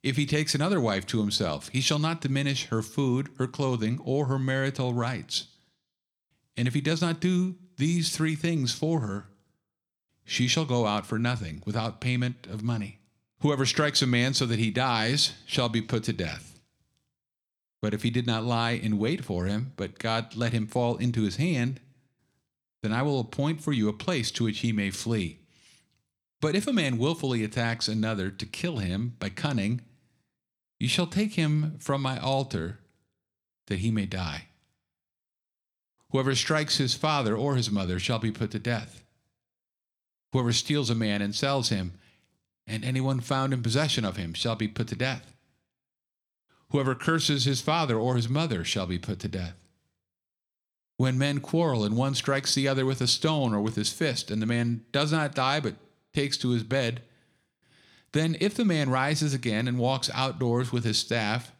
If he takes another wife to himself, he shall not diminish her food, her clothing, or her marital rights. And if he does not do these three things for her, she shall go out for nothing, without payment of money. Whoever strikes a man so that he dies shall be put to death. But if he did not lie in wait for him, but God let him fall into his hand, then I will appoint for you a place to which he may flee. But if a man willfully attacks another to kill him by cunning, you shall take him from my altar that he may die. Whoever strikes his father or his mother shall be put to death. Whoever steals a man and sells him, and anyone found in possession of him shall be put to death. Whoever curses his father or his mother shall be put to death. When men quarrel and one strikes the other with a stone or with his fist, and the man does not die but takes to his bed, then, if the man rises again and walks outdoors with his staff,